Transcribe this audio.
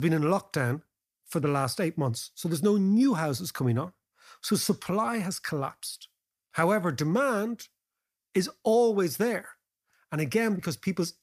been in lockdown for the last eight months so there's no new houses coming on so, supply has collapsed. However, demand is always there. And again, because people's